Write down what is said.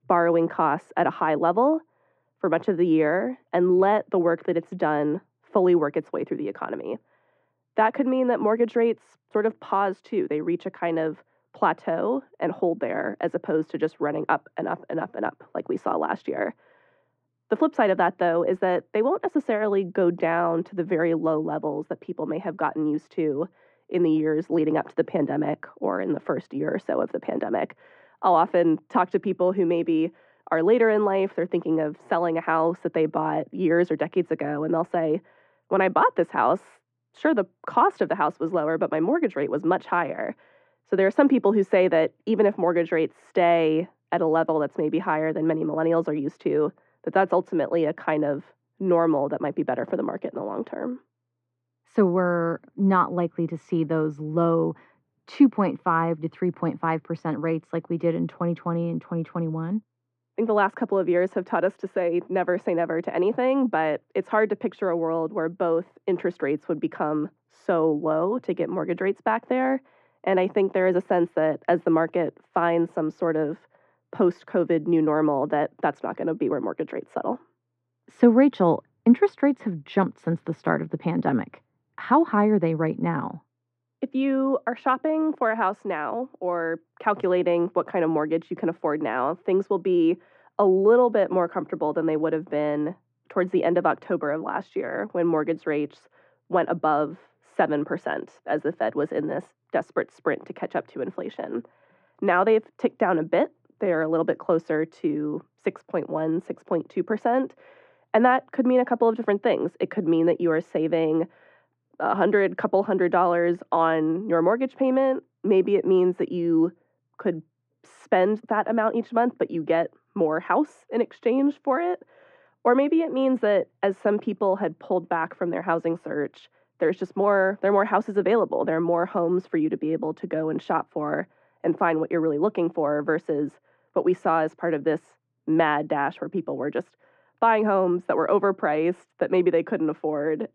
borrowing costs at a high level for much of the year and let the work that it's done fully work its way through the economy. That could mean that mortgage rates sort of pause too. They reach a kind of Plateau and hold there as opposed to just running up and up and up and up like we saw last year. The flip side of that though is that they won't necessarily go down to the very low levels that people may have gotten used to in the years leading up to the pandemic or in the first year or so of the pandemic. I'll often talk to people who maybe are later in life, they're thinking of selling a house that they bought years or decades ago, and they'll say, When I bought this house, sure, the cost of the house was lower, but my mortgage rate was much higher. So, there are some people who say that even if mortgage rates stay at a level that's maybe higher than many millennials are used to, that that's ultimately a kind of normal that might be better for the market in the long term. So, we're not likely to see those low 2.5 to 3.5% rates like we did in 2020 and 2021? I think the last couple of years have taught us to say never say never to anything, but it's hard to picture a world where both interest rates would become so low to get mortgage rates back there. And I think there is a sense that as the market finds some sort of post COVID new normal, that that's not going to be where mortgage rates settle. So, Rachel, interest rates have jumped since the start of the pandemic. How high are they right now? If you are shopping for a house now or calculating what kind of mortgage you can afford now, things will be a little bit more comfortable than they would have been towards the end of October of last year when mortgage rates went above 7% as the fed was in this desperate sprint to catch up to inflation now they've ticked down a bit they're a little bit closer to 6.1 6.2% and that could mean a couple of different things it could mean that you are saving a hundred couple hundred dollars on your mortgage payment maybe it means that you could spend that amount each month but you get more house in exchange for it or maybe it means that as some people had pulled back from their housing search, there's just more there're more houses available, there are more homes for you to be able to go and shop for and find what you're really looking for versus what we saw as part of this mad dash where people were just buying homes that were overpriced that maybe they couldn't afford